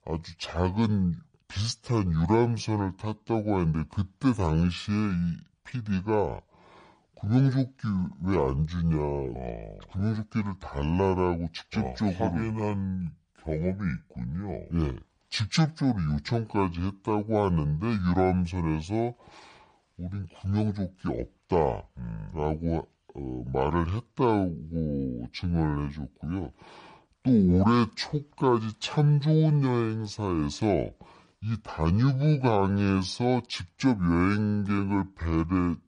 아주 작은 비슷한 유람선을 탔다고 하는데 그때 당시에 이 PD가 구명조끼 왜안 주냐? 아. 구명조끼를 달라라고 직접적으로 아, 확인한 경험이 있군요. 네, 직접적으로 요청까지 했다고 하는데 유람선에서 우린 구명조끼 없다라고 음. 어, 말을 했다고 증언을 해줬고요. 또 올해 초까지 참 좋은 여행사에서 이 다뉴브 강에서 직접 여행객을 배에